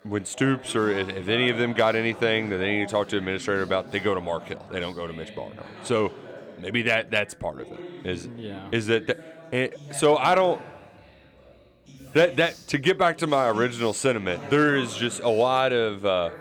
When Stoops or if, if any of them got anything that they need to talk to an administrator about, they go to Mark Hill. They don't go to Mitch Barnhart. So maybe that that's part of it. Is yeah, is that, it, So I don't. That, that, to get back to my original sentiment, there is just a lot of,